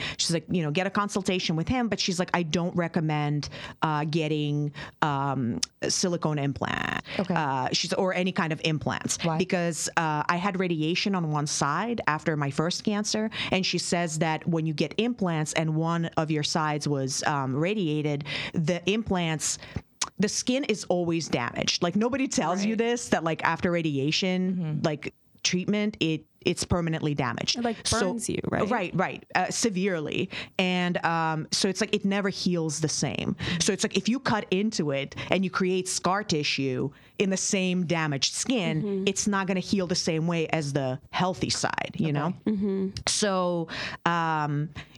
She's like, "You know, get a consultation with him." But she's like, "I don't recommend uh, getting um, silicone implants. Okay. Uh, she's or any kind of implants Why? because uh, I had radiation on one side after my first cancer. And she says that when you get implants and one of your sides was um, radiated, the implants, the skin is always damaged like nobody tells right. you this that like after radiation mm-hmm. like treatment it it's permanently damaged it like, so, burns you right right right uh, severely and um so it's like it never heals the same mm-hmm. so it's like if you cut into it and you create scar tissue in the same damaged skin mm-hmm. it's not going to heal the same way as the healthy side you okay. know mm-hmm. so um